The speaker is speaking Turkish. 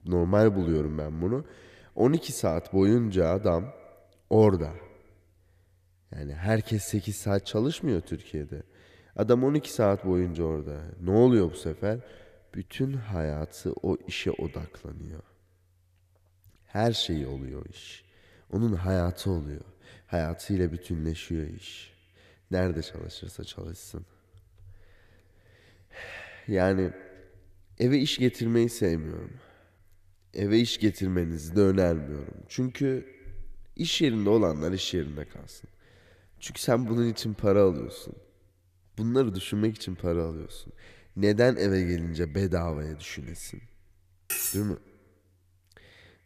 normal buluyorum ben bunu. 12 saat boyunca adam orada. Yani herkes 8 saat çalışmıyor Türkiye'de. Adam 12 saat boyunca orada. Ne oluyor bu sefer? Bütün hayatı o işe odaklanıyor. Her şey oluyor o iş. Onun hayatı oluyor. Hayatıyla bütünleşiyor iş. Nerede çalışırsa çalışsın. Yani eve iş getirmeyi sevmiyorum. Eve iş getirmenizi de önermiyorum. Çünkü iş yerinde olanlar iş yerinde kalsın. Çünkü sen bunun için para alıyorsun. Bunları düşünmek için para alıyorsun. Neden eve gelince bedavaya düşünesin? Değil mi?